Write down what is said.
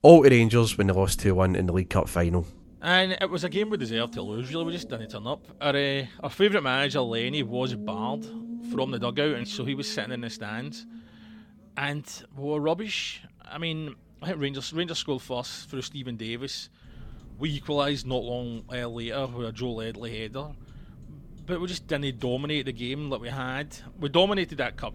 all to Rangers when they lost 2-1 in the League Cup final. And it was a game we deserved to lose, really. We just didn't turn up. Our, uh, our favourite manager, Lenny, was barred. From the dugout and so he was sitting in the stands and we were rubbish i mean i hit rangers Rangers school first through stephen davis we equalized not long earlier with a joe ledley header but we just didn't dominate the game that we had we dominated that